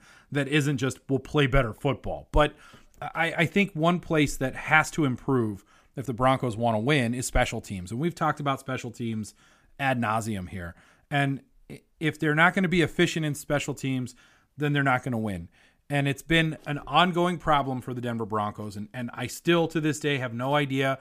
that isn't just we'll play better football but i, I think one place that has to improve if the broncos want to win is special teams and we've talked about special teams ad nauseum here and if they're not going to be efficient in special teams then they're not going to win and it's been an ongoing problem for the Denver Broncos. And, and I still, to this day, have no idea